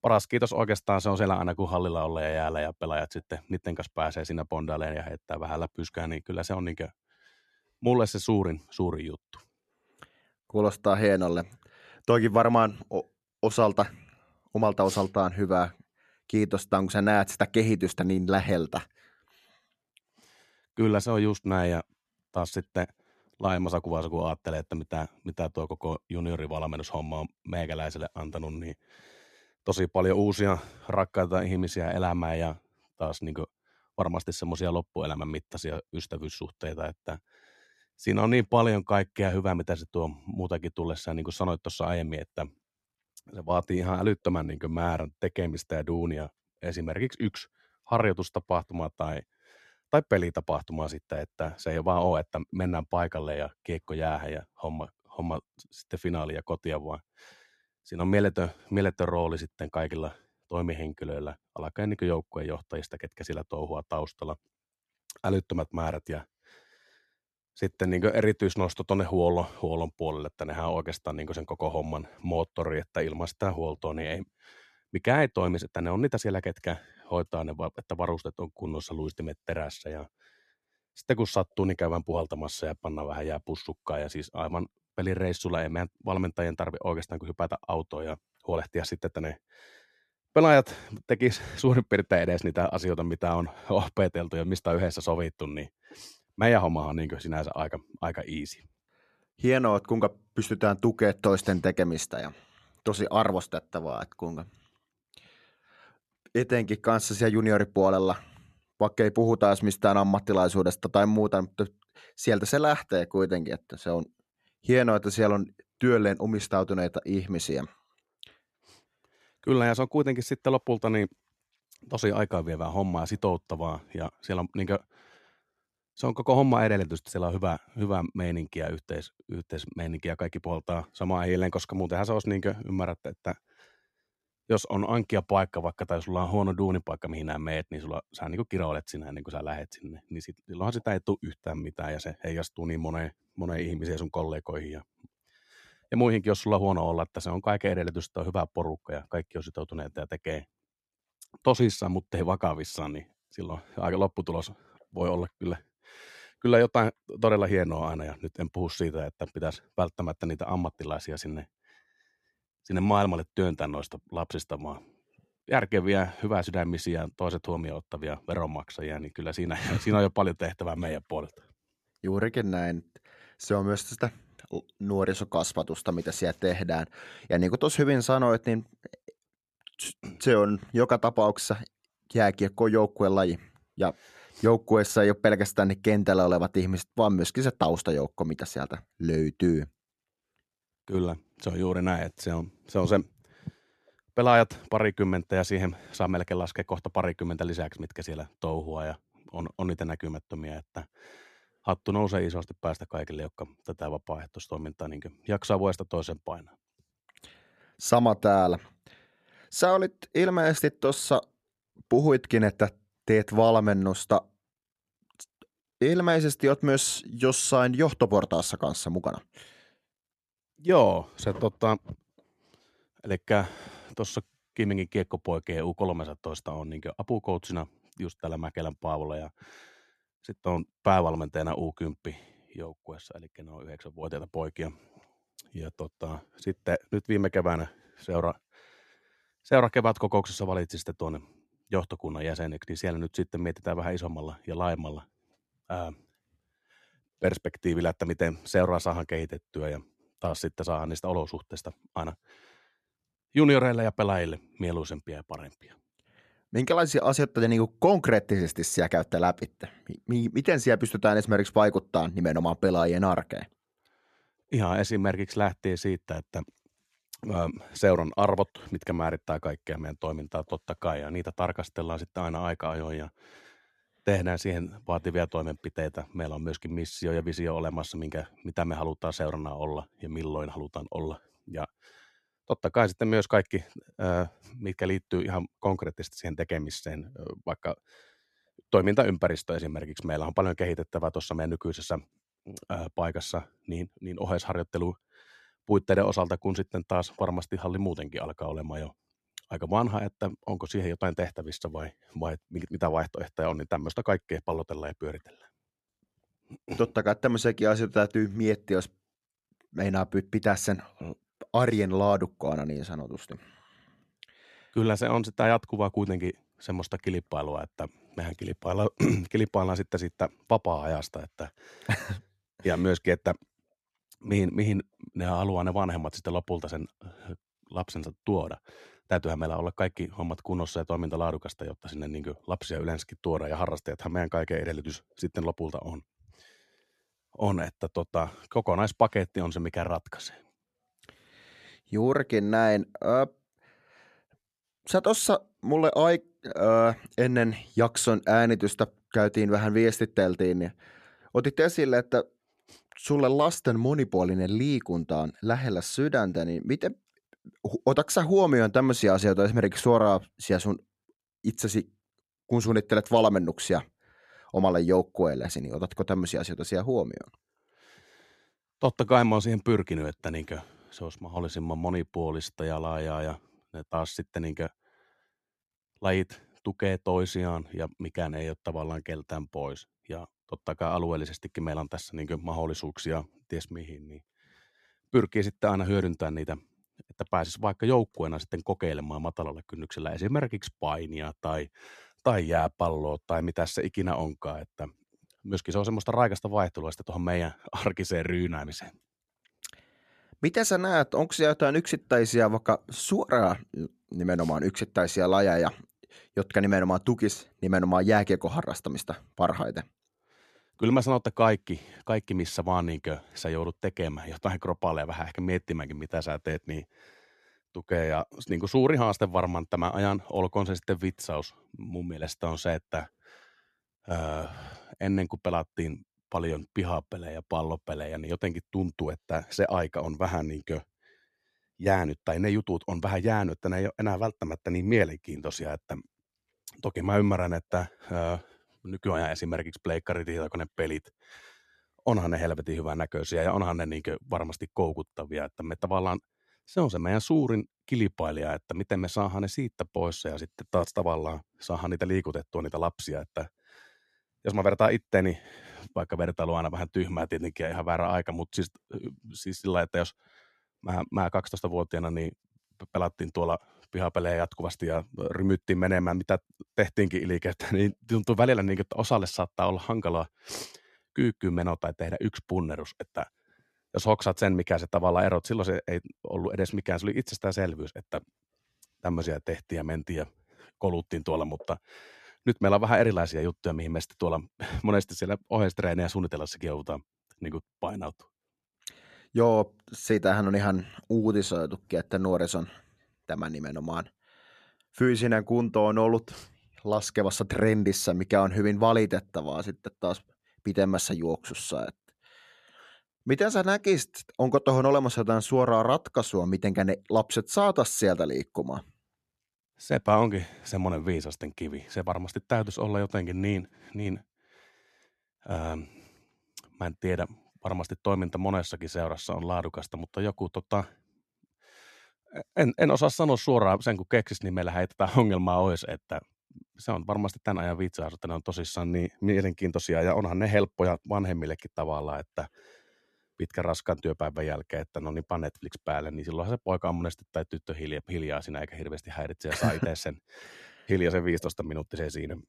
paras kiitos oikeastaan, se on siellä aina kun hallilla olla ja ja pelaajat sitten niiden kanssa pääsee siinä pondaleen ja heittää vähän pyskään niin kyllä se on niin mulle se suurin, suuri juttu. Kuulostaa hienolle. Toikin varmaan o- osalta, omalta osaltaan hyvää kiitosta, kun sä näet sitä kehitystä niin läheltä, Kyllä se on just näin ja taas sitten laajemmassa kuvassa, kun ajattelee, että mitä, mitä tuo koko juniorivalmennushomma on meikäläiselle antanut, niin tosi paljon uusia rakkaita ihmisiä elämään ja taas niin kuin varmasti semmoisia loppuelämän mittaisia ystävyyssuhteita, että siinä on niin paljon kaikkea hyvää, mitä se tuo muutakin tullessa, ja niin kuin sanoit tuossa aiemmin, että se vaatii ihan älyttömän niin kuin määrän tekemistä ja duunia. Esimerkiksi yksi harjoitustapahtuma tai tai tapahtumaa sitten, että se ei ole vaan ole, että mennään paikalle ja kiekko jää ja homma, homma sitten finaali ja kotia, vaan siinä on mieletön, mieletön rooli sitten kaikilla toimihenkilöillä, alkaen niin kuin joukkueen johtajista, ketkä sillä touhua taustalla, älyttömät määrät ja sitten niin erityisnosto tuonne huollo, huollon, puolelle, että nehän on oikeastaan niin sen koko homman moottori, että ilman sitä huoltoon, niin ei, mikä ei toimi, että ne on niitä siellä, ketkä hoitaa ne, että varustet on kunnossa luistimet terässä Ja sitten kun sattuu, niin käydään puhaltamassa ja panna vähän jääpussukkaa Ja siis aivan pelireissulla ei meidän valmentajien tarvi oikeastaan kuin hypätä autoon ja huolehtia sitten, että ne pelaajat tekis suurin piirtein edes niitä asioita, mitä on opeteltu ja mistä on yhdessä sovittu. Niin meidän homma on niin sinänsä aika, aika easy. Hienoa, että kuinka pystytään tukemaan toisten tekemistä ja tosi arvostettavaa, että kuinka etenkin kanssa siellä junioripuolella, vaikka ei puhuta edes mistään ammattilaisuudesta tai muuta, mutta sieltä se lähtee kuitenkin, että se on hienoa, että siellä on työlleen omistautuneita ihmisiä. Kyllä, ja se on kuitenkin sitten lopulta niin tosi aikaa vievää hommaa ja sitouttavaa, ja siellä on niin kuin, se on koko homma edellytys, siellä on hyvä, hyvä meininki ja yhteis, kaikki puoltaa samaa eilen, koska muutenhan se olisi niin kuin, ymmärrätte, että jos on ankkia paikka vaikka tai sulla on huono duunipaikka, mihin nämä meet, niin sulla, sä niinku kiroilet sinne ja niin sä lähet sinne, niin sit, silloinhan sitä ei tuu yhtään mitään ja se heijastuu niin moneen, moneen ihmiseen, sun kollegoihin ja, ja muihinkin, jos sulla on huono olla, että se on kaiken edellytys, että on hyvä porukka ja kaikki on sitoutuneita ja tekee tosissaan, mutta ei vakavissaan, niin silloin aika lopputulos voi olla kyllä, kyllä jotain todella hienoa aina ja nyt en puhu siitä, että pitäisi välttämättä niitä ammattilaisia sinne Sinne maailmalle työntäen noista lapsista vaan järkeviä, hyvää sydämisiä ja toiset huomioon ottavia veronmaksajia, niin kyllä siinä, siinä on jo paljon tehtävää meidän puolelta. Juurikin näin. Se on myös sitä nuorisokasvatusta, mitä siellä tehdään. Ja niin kuin tuossa hyvin sanoit, niin se on joka tapauksessa jääkiekkojen laji ja joukkueessa ei ole pelkästään ne kentällä olevat ihmiset, vaan myöskin se taustajoukko, mitä sieltä löytyy. Kyllä, se on juuri näin, että se, on, se on se pelaajat parikymmentä ja siihen saa melkein laskea kohta parikymmentä lisäksi, mitkä siellä touhua ja on niitä on näkymättömiä, että hattu nousee isosti päästä kaikille, jotka tätä vapaaehtoistoimintaa niin jaksaa vuodesta toisen painaa. Sama täällä. Sä olit ilmeisesti tuossa, puhuitkin, että teet valmennusta. Ilmeisesti olet myös jossain johtoportaassa kanssa mukana. Joo, se tota, eli tuossa Kimmingin kiekkopoike U13 on niin apukoutsina just täällä Mäkelän Paavolla ja sitten on päävalmentajana U10 joukkueessa eli ne on 9-vuotiaita poikia. Ja tota, sitten nyt viime keväänä seura, seura kevätkokouksessa valitsi sitten tuonne johtokunnan jäseneksi, niin siellä nyt sitten mietitään vähän isommalla ja laajemmalla ää, perspektiivillä, että miten seuraa saadaan kehitettyä ja taas sitten saadaan niistä olosuhteista aina junioreille ja pelaajille mieluisempia ja parempia. Minkälaisia asioita te niinku konkreettisesti siellä käyttää läpi? Miten siellä pystytään esimerkiksi vaikuttamaan nimenomaan pelaajien arkeen? Ihan esimerkiksi lähtee siitä, että seuran arvot, mitkä määrittää kaikkea meidän toimintaa totta kai, ja niitä tarkastellaan sitten aina aika ajoin, tehdään siihen vaativia toimenpiteitä. Meillä on myöskin missio ja visio olemassa, minkä, mitä me halutaan seurana olla ja milloin halutaan olla. Ja totta kai sitten myös kaikki, mitkä liittyy ihan konkreettisesti siihen tekemiseen, vaikka toimintaympäristö esimerkiksi. Meillä on paljon kehitettävää tuossa meidän nykyisessä paikassa niin, niin puitteiden osalta, kun sitten taas varmasti hallin muutenkin alkaa olemaan jo aika vanha, että onko siihen jotain tehtävissä vai, vai mitä vaihtoehtoja on, niin tämmöistä kaikkea pallotellaan ja pyöritellään. Totta kai tämmöisiäkin asioita täytyy miettiä, jos meinaa pitää sen arjen laadukkaana niin sanotusti. Kyllä se on sitä jatkuvaa kuitenkin semmoista kilpailua, että mehän kilpaillaan, kilipailla, sitten siitä vapaa-ajasta että, ja myöskin, että mihin, mihin ne haluaa vanhemmat sitten lopulta sen lapsensa tuoda. Täytyyhän meillä olla kaikki hommat kunnossa ja toiminta laadukasta, jotta sinne niin lapsia yleensäkin tuodaan ja harrastajathan meidän kaiken edellytys sitten lopulta on. On, että tota, kokonaispaketti on se, mikä ratkaisee. Juurikin näin. Äh, sä tuossa mulle ai, äh, ennen jakson äänitystä käytiin vähän viestitteltiin, niin otit esille, että sulle lasten monipuolinen liikunta on lähellä sydäntä, niin miten otatko sä huomioon tämmöisiä asioita, esimerkiksi suoraan sun itsesi, kun suunnittelet valmennuksia omalle joukkueellesi, niin otatko tämmöisiä asioita siellä huomioon? Totta kai mä oon siihen pyrkinyt, että niinkö se olisi mahdollisimman monipuolista ja laajaa ja ne taas sitten niinkö lajit tukee toisiaan ja mikään ei ole tavallaan keltään pois. Ja totta kai alueellisestikin meillä on tässä niinkö mahdollisuuksia ties mihin, niin pyrkii sitten aina hyödyntämään niitä että pääsisi vaikka joukkueena sitten kokeilemaan matalalla kynnyksellä esimerkiksi painia tai, tai jääpalloa tai mitä se ikinä onkaan. Että myöskin se on semmoista raikasta vaihtelua sitten tuohon meidän arkiseen ryynäämiseen. Miten sä näet, onko siellä jotain yksittäisiä, vaikka suoraan nimenomaan yksittäisiä lajeja, jotka nimenomaan tukisivat nimenomaan jääkekoharrastamista parhaiten? kyllä mä sanon, että kaikki, kaikki missä vaan niinkö, sä joudut tekemään jotain kropaaleja, vähän ehkä miettimäänkin, mitä sä teet, niin tukee. Ja niin kuin suuri haaste varmaan tämä ajan, olkoon se sitten vitsaus, mun mielestä on se, että öö, ennen kuin pelattiin paljon pihapelejä ja pallopelejä, niin jotenkin tuntuu, että se aika on vähän niinkö, jäänyt, tai ne jutut on vähän jäänyt, että ne ei ole enää välttämättä niin mielenkiintoisia, että Toki mä ymmärrän, että öö, nykyajan esimerkiksi ne pelit, onhan ne helvetin hyvän näköisiä ja onhan ne niinkö varmasti koukuttavia, että me tavallaan, se on se meidän suurin kilpailija, että miten me saadaan ne siitä pois ja sitten taas tavallaan saadaan niitä liikutettua niitä lapsia. Että jos mä vertaan itteeni, niin vaikka vertailu on aina vähän tyhmää tietenkin ihan väärä aika, mutta siis, siis sillä että jos mä, mä 12-vuotiaana niin pelattiin tuolla pihapelejä jatkuvasti ja rymyttiin menemään, mitä tehtiinkin ilikeyttä, niin tuntuu välillä, niin, että osalle saattaa olla hankalaa kyykkyyn menota tai tehdä yksi punnerus, että jos hoksat sen, mikä se tavallaan erot, silloin se ei ollut edes mikään, se oli itsestäänselvyys, että tämmöisiä tehtiin ja mentiin ja koluttiin tuolla, mutta nyt meillä on vähän erilaisia juttuja, mihin me sitten tuolla monesti siellä ja suunnitellassakin joudutaan niin kuin painautua. Joo, siitähän on ihan uutisoitukin, että nuoris on... Tämä nimenomaan fyysinen kunto on ollut laskevassa trendissä, mikä on hyvin valitettavaa sitten taas pitemmässä juoksussa. Että miten Sä näkisit, onko tuohon olemassa jotain suoraa ratkaisua, mitenkä ne lapset saataisiin sieltä liikkumaan? Sepä onkin semmoinen viisasten kivi. Se varmasti täytyisi olla jotenkin niin. niin ää, mä en tiedä, varmasti toiminta monessakin seurassa on laadukasta, mutta joku tota. En, en, osaa sanoa suoraan sen, kun keksis, niin meillä ei tätä ongelmaa olisi, että se on varmasti tämän ajan että ne on tosissaan niin mielenkiintoisia ja onhan ne helppoja vanhemmillekin tavalla, että pitkän raskan työpäivän jälkeen, että no niin pan Netflix päälle, niin silloin se poika on monesti tai tyttö hiljaa, sinä siinä eikä hirveästi häiritse ja saa itse sen hiljaisen 15 minuuttisen siinä,